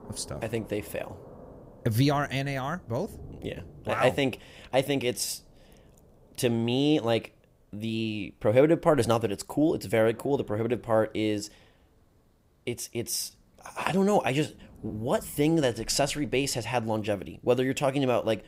of stuff? I think they fail. Uh, VR and AR, both. Yeah, wow. I-, I think I think it's to me like. The prohibitive part is not that it's cool, it's very cool. The prohibitive part is it's it's i don't know I just what thing that's accessory base has had longevity, whether you're talking about like